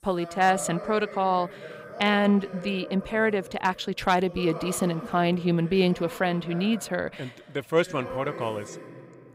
politesse and protocol and the imperative to actually try to be a decent and kind human being to a friend who needs her and the first one protocol is